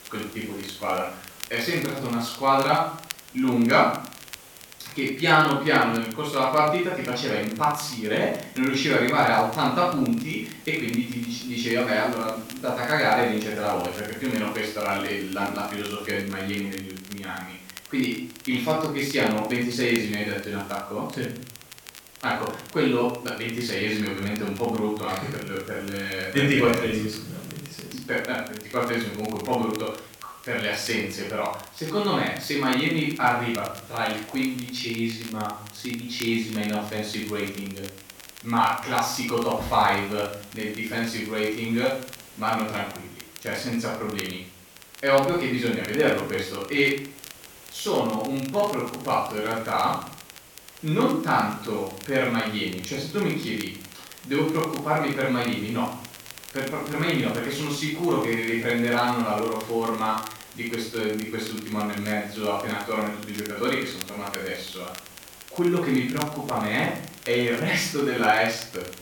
quel tipo di squadra. È sempre stata una squadra lunga, che piano piano nel corso della partita ti faceva impazzire, non riusciva a arrivare a 80 punti e quindi ti dicevi vabbè allora date a cagare e vincetela voi, perché più o meno questa era il, la, la filosofia di Miami negli ultimi anni. Quindi il fatto che siano 26 esimi hai detto in attacco? Sì. Ecco, quello... 26 ovviamente, è un po' brutto anche per le... 24 scusami, 26 24 esimi comunque un po' brutto per le assenze, però. Secondo me, se Miami arriva tra il 15 sedicesima 16 esimo in offensive rating, ma classico top 5 nel defensive rating, vanno tranquilli, cioè senza problemi. È ovvio che bisogna vederlo questo e sono un po' preoccupato in realtà... Non tanto per Miami, cioè se tu mi chiedi devo preoccuparmi per Miami, no, per, per, per Miami no, perché sono sicuro che riprenderanno la loro forma di, questo, di quest'ultimo anno e mezzo, appena tornano tutti i giocatori che sono tornati adesso. Eh. Quello che mi preoccupa a me è il resto della Est,